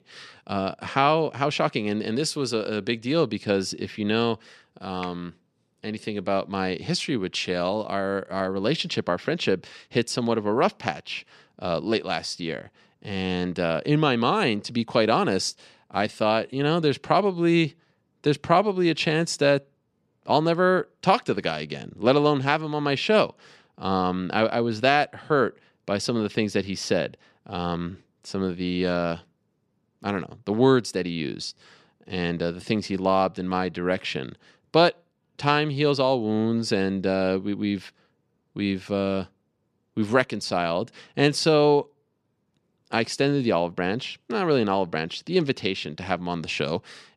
Uh, how, how shocking! And, and this was a, a big deal because if you know um, anything about my history with chill our, our relationship, our friendship hit somewhat of a rough patch uh, late last year. And uh, in my mind, to be quite honest, I thought you know there's probably there's probably a chance that i'll never talk to the guy again let alone have him on my show um, I, I was that hurt by some of the things that he said um, some of the uh, i don't know the words that he used and uh, the things he lobbed in my direction but time heals all wounds and uh, we, we've we've uh, we've reconciled and so i extended the olive branch not really an olive branch the invitation to have him on the show